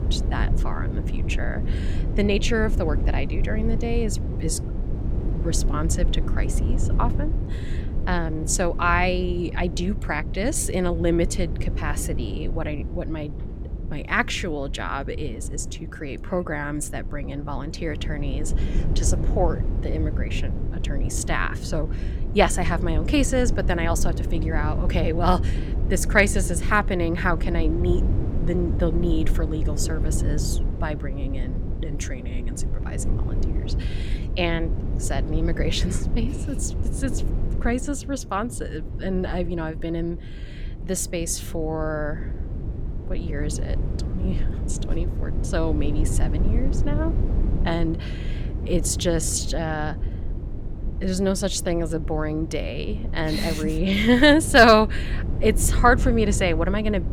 that far in the future the nature of the work that i do during the day is is responsive to crises often um so i i do practice in a limited capacity what i what my my actual job is is to create programs that bring in volunteer attorneys to support the immigration attorney staff. So, yes, I have my own cases, but then I also have to figure out, okay, well, this crisis is happening. How can I meet the the need for legal services by bringing in and training and supervising volunteers? And said in the immigration space, it's, it's it's crisis responsive, and I've you know I've been in this space for what year is it 20 it's 24 so maybe 7 years now and it's just uh there's no such thing as a boring day and every so it's hard for me to say what am i going to